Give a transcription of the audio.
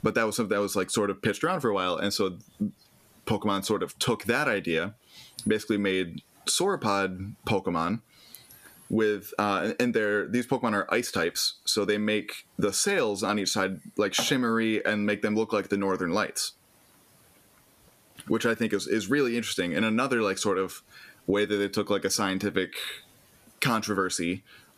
But that was something that was like sort of pitched around for a while, and so Pokemon sort of took that idea, basically made Sauropod Pokemon with uh, and they're these Pokemon are ice types, so they make the sails on each side like shimmery and make them look like the northern lights, which I think is is really interesting. and in another, like, sort of way that they took like a scientific controversy